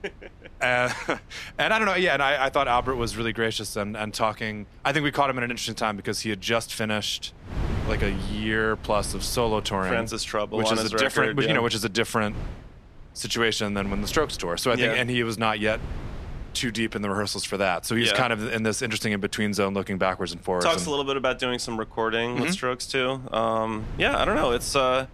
and, and I don't know. Yeah, and I, I thought Albert was really gracious and and talking. I think we caught him in an interesting time because he had just finished like a year plus of solo touring Francis Trouble which is a record, different yeah. you know which is a different situation than when the Strokes tour so I think yeah. and he was not yet too deep in the rehearsals for that so he was yeah. kind of in this interesting in between zone looking backwards and forwards talks and, a little bit about doing some recording mm-hmm. with Strokes too um, yeah I don't know it's a